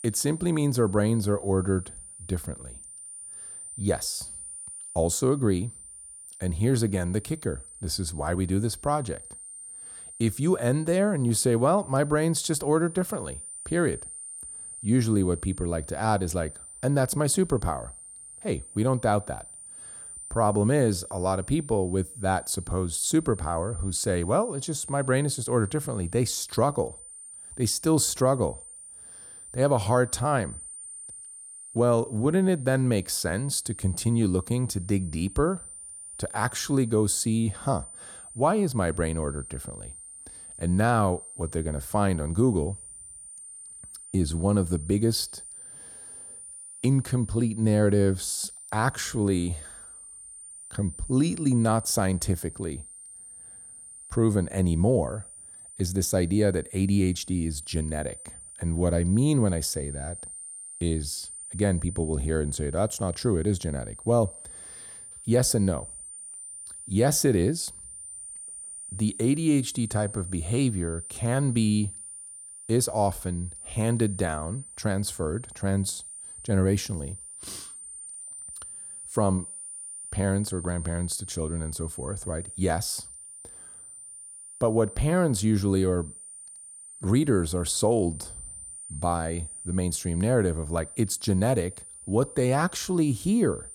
It simply means our brains are ordered differently. Yes, also agree. And here's again the kicker. This is why we do this project. If you end there and you say, well, my brain's just ordered differently, period. Usually, what people like to add is like, and that's my superpower. Hey, we don't doubt that. Problem is, a lot of people with that supposed superpower who say, well, it's just my brain is just ordered differently, they struggle. They still struggle. They have a hard time. Well, wouldn't it then make sense to continue looking to dig deeper? To actually go see, huh, why is my brain ordered differently? And now, what they're gonna find on Google is one of the biggest incomplete narratives, actually, completely not scientifically proven anymore, is this idea that ADHD is genetic. And what I mean when I say that is, again, people will hear and say, that's not true, it is genetic. Well, yes and no. Yes, it is. The ADHD type of behavior can be, is often handed down, transferred, transgenerationally from parents or grandparents to children and so forth, right? Yes. But what parents usually or readers are sold by the mainstream narrative of like, it's genetic, what they actually hear